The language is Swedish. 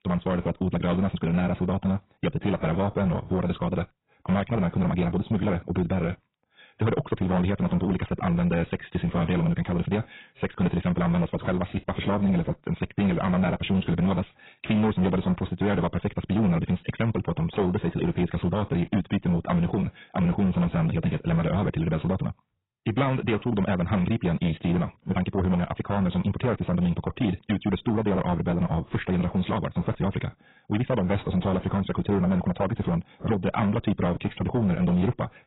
De ansvarade för att odla grödorna som skulle nära soldaterna, hjälpte till att bära vapen och vårdade skadade. På marknaderna kunde de agera både smugglare och budbärare. Det hörde också till vanligheten att de på olika sätt använde sex till sin fördel, om man nu kan kalla det för det. Sex kunde till exempel användas för att själva slippa förslavning eller för att en släkting eller annan nära person skulle benådas. Kvinnor som jobbade som prostituerade var perfekta spioner och det finns exempel på att de sålde sig till europeiska soldater i utbyte mot ammunition. Ammunition som de sen helt enkelt lämnade över till rebellsoldaterna. Ibland deltog de även handgripligen i striderna. Med tanke på hur många afrikaner som importerats till Sandoming på kort tid utgjorde stora delar av rebellerna av första generationslavar slavar som fötts i Afrika. Och I vissa av de västra och centralafrikanska kulturerna människorna tagits ifrån rådde andra typer av krigstraditioner än de i Europa,